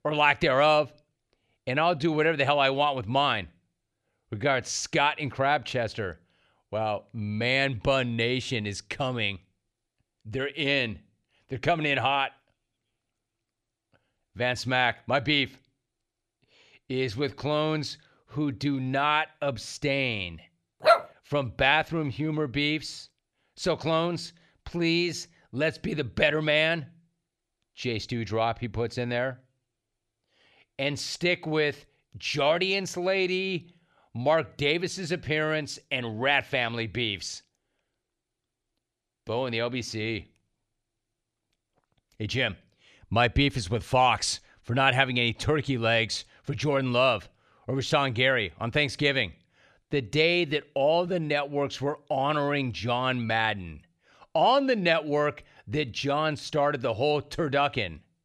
or lack thereof? And I'll do whatever the hell I want with mine. Regards Scott and Crabchester. Well, wow, Man Bun Nation is coming. They're in, they're coming in hot. Van Smack, my beef is with clones who do not abstain. From Bathroom Humor Beefs. So clones, please let's be the better man. j Stew Drop, he puts in there. And stick with Jardian's Lady, Mark Davis's appearance, and Rat Family Beefs. Bow in the LBC. Hey Jim, my beef is with Fox for not having any turkey legs for Jordan Love or Rashawn Gary on Thanksgiving. The day that all the networks were honoring John Madden, on the network that John started the whole turducken.